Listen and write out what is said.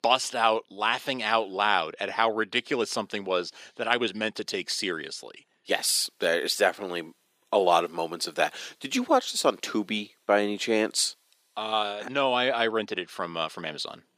bust out laughing out loud at how ridiculous something was that I was meant to take seriously. Yes, there is definitely a lot of moments of that. Did you watch this on Tubi by any chance? Uh, no, I, I rented it from uh, from Amazon.